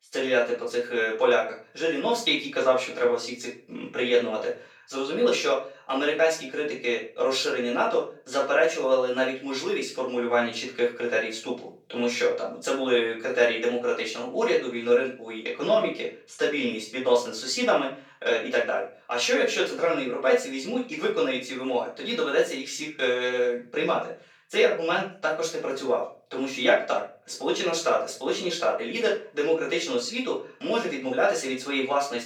стріляти по цих поляках. Жириновський, який казав, що треба всіх цих приєднувати, зрозуміло, що. Американські критики розширення НАТО заперечували навіть можливість формулювання чітких критерій вступу, тому що там це були критерії демократичного уряду, вільноринкової економіки, стабільність відносин з сусідами е, і так далі. А що якщо центральні європейці візьмуть і виконають ці вимоги, тоді доведеться їх всіх е, приймати? Цей аргумент також не працював, тому що як так? Сполучені штати сполучені штати лідер демократичного світу може відмовлятися від своєї власної